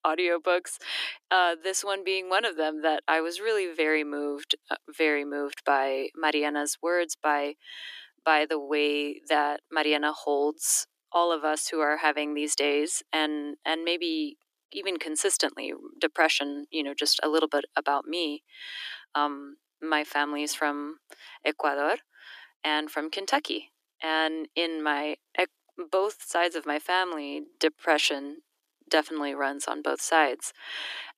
audiobooks uh, this one being one of them that i was really very moved very moved by mariana's words by by the way that mariana holds all of us who are having these days and and maybe even consistently depression you know just a little bit about me um my family's from ecuador and from kentucky and in my both sides of my family depression definitely runs on both sides